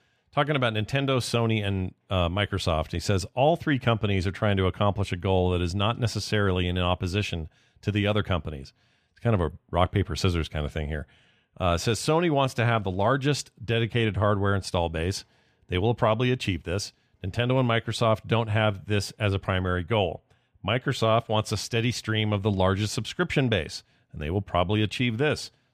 Talking about Nintendo, Sony, and uh, Microsoft, he says all three companies are trying to accomplish a goal that is not necessarily in opposition to the other companies. It's kind of a rock, paper, scissors kind of thing here. Uh, says Sony wants to have the largest dedicated hardware install base. They will probably achieve this. Nintendo and Microsoft don't have this as a primary goal. Microsoft wants a steady stream of the largest subscription base, and they will probably achieve this.